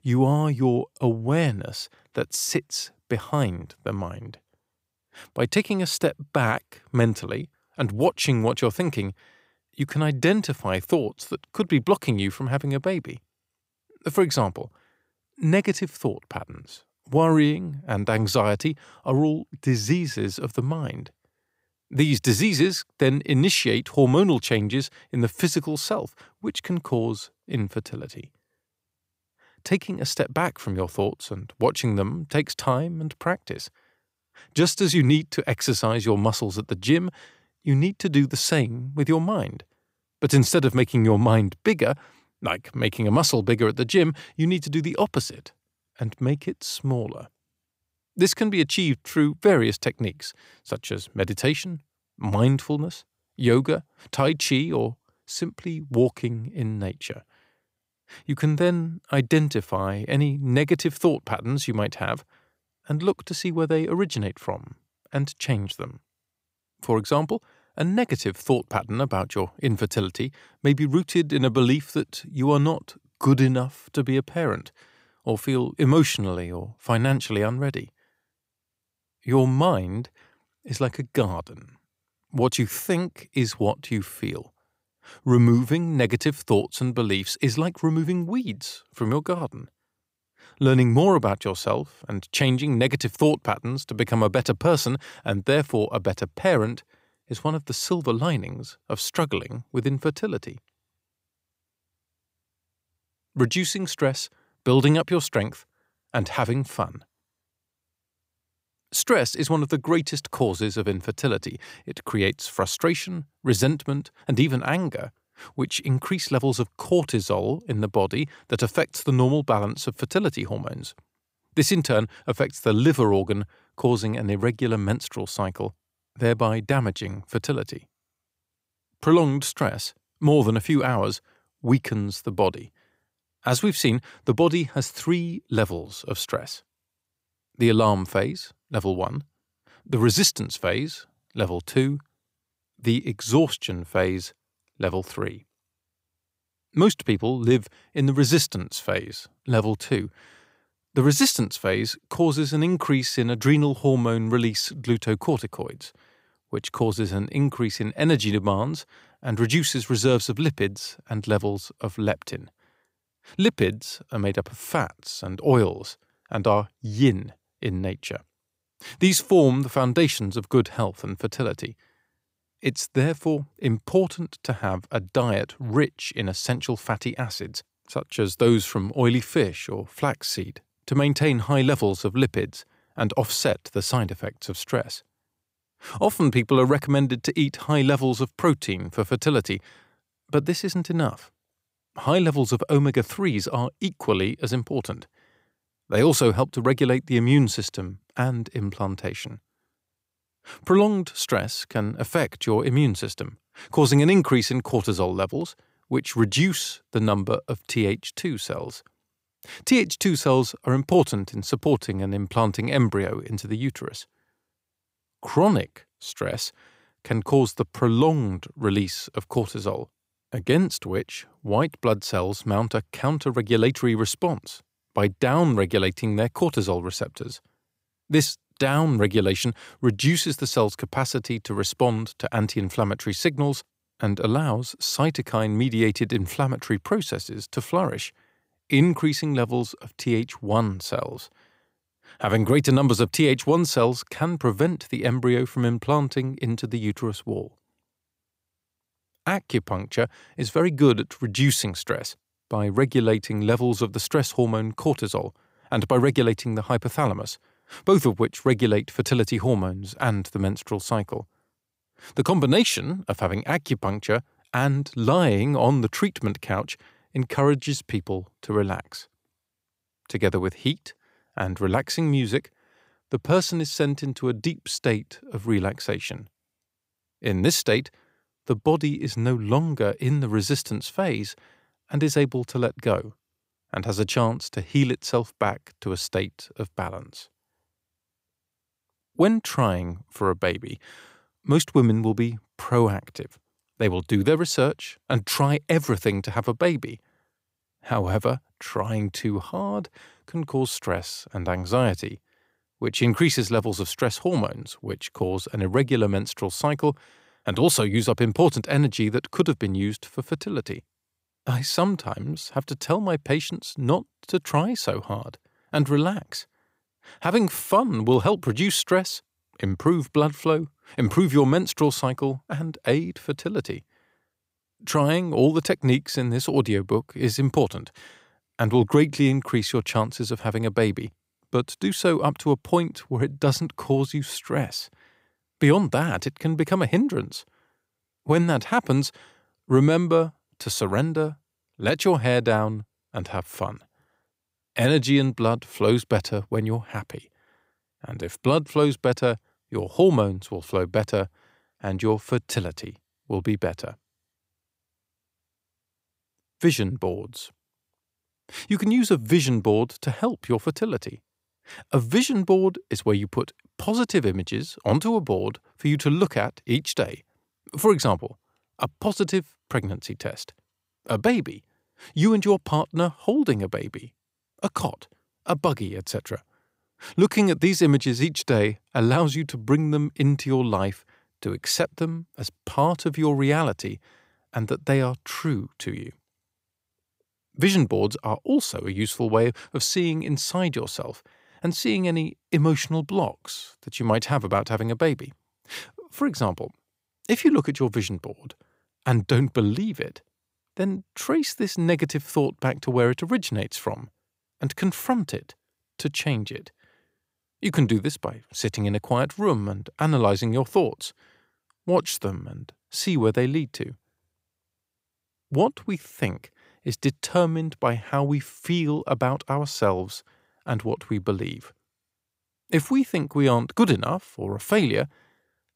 you are your awareness that sits behind the mind. By taking a step back mentally and watching what you're thinking, you can identify thoughts that could be blocking you from having a baby. For example, negative thought patterns, worrying, and anxiety are all diseases of the mind. These diseases then initiate hormonal changes in the physical self, which can cause infertility. Taking a step back from your thoughts and watching them takes time and practice. Just as you need to exercise your muscles at the gym, you need to do the same with your mind. But instead of making your mind bigger, like making a muscle bigger at the gym, you need to do the opposite and make it smaller. This can be achieved through various techniques, such as meditation, mindfulness, yoga, tai chi, or simply walking in nature. You can then identify any negative thought patterns you might have, and look to see where they originate from and change them. For example, a negative thought pattern about your infertility may be rooted in a belief that you are not good enough to be a parent or feel emotionally or financially unready. Your mind is like a garden what you think is what you feel. Removing negative thoughts and beliefs is like removing weeds from your garden. Learning more about yourself and changing negative thought patterns to become a better person and therefore a better parent is one of the silver linings of struggling with infertility. Reducing stress, building up your strength, and having fun. Stress is one of the greatest causes of infertility. It creates frustration, resentment, and even anger. Which increase levels of cortisol in the body that affects the normal balance of fertility hormones. This in turn affects the liver organ, causing an irregular menstrual cycle, thereby damaging fertility. Prolonged stress, more than a few hours, weakens the body. As we've seen, the body has three levels of stress the alarm phase, level one, the resistance phase, level two, the exhaustion phase. Level 3. Most people live in the resistance phase, level 2. The resistance phase causes an increase in adrenal hormone release glucocorticoids, which causes an increase in energy demands and reduces reserves of lipids and levels of leptin. Lipids are made up of fats and oils and are yin in nature. These form the foundations of good health and fertility. It's therefore important to have a diet rich in essential fatty acids, such as those from oily fish or flaxseed, to maintain high levels of lipids and offset the side effects of stress. Often people are recommended to eat high levels of protein for fertility, but this isn't enough. High levels of omega 3s are equally as important. They also help to regulate the immune system and implantation. Prolonged stress can affect your immune system, causing an increase in cortisol levels, which reduce the number of Th2 cells. Th2 cells are important in supporting an implanting embryo into the uterus. Chronic stress can cause the prolonged release of cortisol, against which white blood cells mount a counter regulatory response by down regulating their cortisol receptors. This down regulation reduces the cell's capacity to respond to anti inflammatory signals and allows cytokine mediated inflammatory processes to flourish, increasing levels of Th1 cells. Having greater numbers of Th1 cells can prevent the embryo from implanting into the uterus wall. Acupuncture is very good at reducing stress by regulating levels of the stress hormone cortisol and by regulating the hypothalamus both of which regulate fertility hormones and the menstrual cycle. The combination of having acupuncture and lying on the treatment couch encourages people to relax. Together with heat and relaxing music, the person is sent into a deep state of relaxation. In this state, the body is no longer in the resistance phase and is able to let go and has a chance to heal itself back to a state of balance. When trying for a baby, most women will be proactive. They will do their research and try everything to have a baby. However, trying too hard can cause stress and anxiety, which increases levels of stress hormones, which cause an irregular menstrual cycle and also use up important energy that could have been used for fertility. I sometimes have to tell my patients not to try so hard and relax. Having fun will help reduce stress, improve blood flow, improve your menstrual cycle, and aid fertility. Trying all the techniques in this audiobook is important and will greatly increase your chances of having a baby, but do so up to a point where it doesn't cause you stress. Beyond that, it can become a hindrance. When that happens, remember to surrender, let your hair down, and have fun. Energy and blood flows better when you're happy. And if blood flows better, your hormones will flow better and your fertility will be better. Vision boards. You can use a vision board to help your fertility. A vision board is where you put positive images onto a board for you to look at each day. For example, a positive pregnancy test, a baby, you and your partner holding a baby. A cot, a buggy, etc. Looking at these images each day allows you to bring them into your life, to accept them as part of your reality, and that they are true to you. Vision boards are also a useful way of seeing inside yourself and seeing any emotional blocks that you might have about having a baby. For example, if you look at your vision board and don't believe it, then trace this negative thought back to where it originates from. And confront it to change it. You can do this by sitting in a quiet room and analyzing your thoughts. Watch them and see where they lead to. What we think is determined by how we feel about ourselves and what we believe. If we think we aren't good enough or a failure,